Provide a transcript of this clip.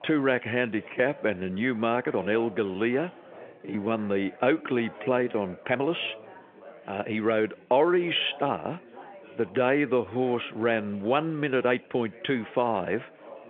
two rack handicap and a new market on El Galea. He won the Oakley plate on Pamela's. Uh, he rode Ori Star the day the horse ran 1 minute